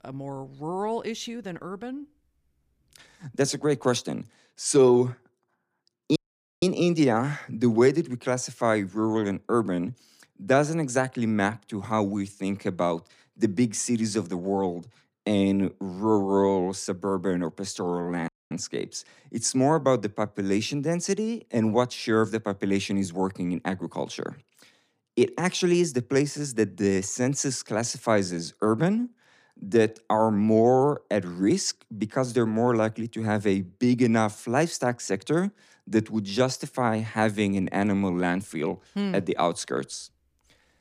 a more rural issue than urban? That's a great question. So in India, the way that we classify rural and urban, doesn't exactly map to how we think about the big cities of the world and rural, suburban, or pastoral landscapes. It's more about the population density and what share of the population is working in agriculture. It actually is the places that the census classifies as urban that are more at risk because they're more likely to have a big enough livestock sector that would justify having an animal landfill hmm. at the outskirts